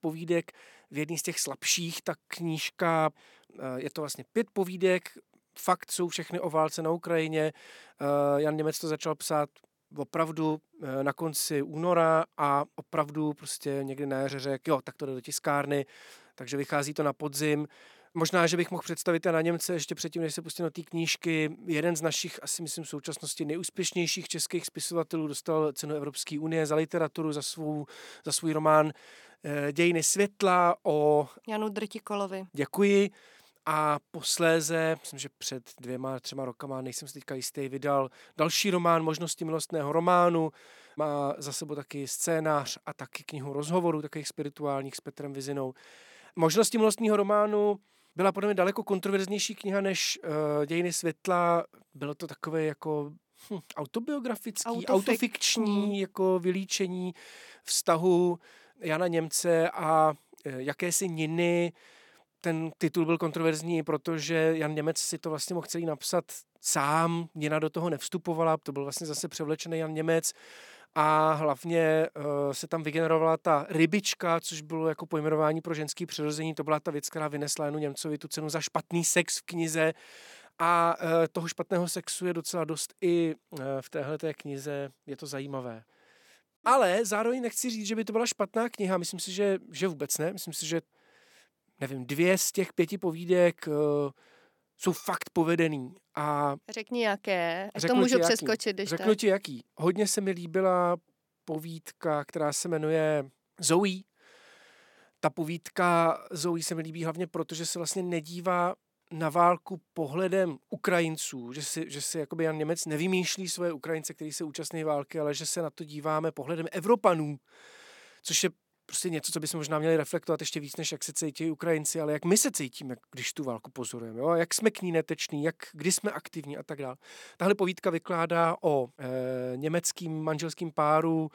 povídek, v jedný z těch slabších. Ta knížka je to vlastně pět povídek. Fakt jsou všechny o válce na Ukrajině. Jan Němec to začal psát opravdu na konci února a opravdu prostě někdy na jeře řek, jo, tak to jde do tiskárny, takže vychází to na podzim. Možná, že bych mohl představit a na Němce ještě předtím, než se pustil do té knížky. Jeden z našich, asi myslím, v současnosti nejúspěšnějších českých spisovatelů dostal cenu Evropské unie za literaturu, za svůj, za svůj román Dějiny světla o... Janu Drtikolovi. Děkuji. A posléze, myslím, že před dvěma, třema rokama, nejsem si teďka jistý, vydal další román možnosti milostného románu. Má za sebou taky scénář a taky knihu rozhovorů, takových spirituálních s Petrem Vizinou. Možnosti milostního románu byla podle mě daleko kontroverznější kniha než uh, Dějiny světla. Bylo to takové jako hm, autobiografické, autofikční. autofikční, jako vylíčení vztahu Jana Němce a uh, jakési niny ten titul byl kontroverzní, protože Jan Němec si to vlastně mohl celý napsat sám, měna do toho nevstupovala, to byl vlastně zase převlečený Jan Němec a hlavně se tam vygenerovala ta rybička, což bylo jako pojmenování pro ženský přirození, to byla ta věc, která vynesla jenom Němcovi tu cenu za špatný sex v knize a toho špatného sexu je docela dost i v té knize, je to zajímavé. Ale zároveň nechci říct, že by to byla špatná kniha. Myslím si, že, že vůbec ne. Myslím si, že nevím, dvě z těch pěti povídek uh, jsou fakt povedený. A Řekni, jaké. A to můžu jaký. přeskočit. Řeknu ti, jaký. Hodně se mi líbila povídka, která se jmenuje Zoe. Ta povídka Zoe se mi líbí hlavně proto, že se vlastně nedívá na válku pohledem Ukrajinců. Že se si, že si jakoby Jan Němec nevymýšlí svoje Ukrajince, který se účastní války, ale že se na to díváme pohledem Evropanů. Což je Prostě něco, co bychom možná měli reflektovat ještě víc, než jak se cítí Ukrajinci, ale jak my se cítíme, když tu válku pozorujeme, jo? jak jsme k ní neteční, kdy jsme aktivní a tak dále. Tahle povídka vykládá o e, německým manželským páru,